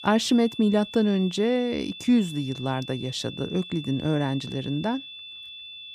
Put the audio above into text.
Arşimet milattan önce 200'lü yıllarda yaşadı Öklid'in öğrencilerinden